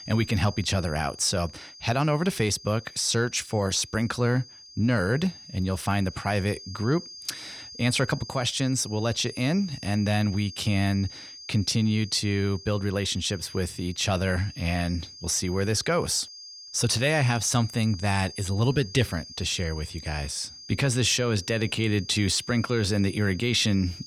and we can help each other out. So, head on over to Facebook, search for Sprinkler Nerd, and you'll find the private group. Answer a couple questions, we'll let you in, and then we can continue to build relationships with each other, and we'll see where this goes. So today I have something that is a little bit different to share with you guys. Because this show is dedicated to sprinklers and the irrigation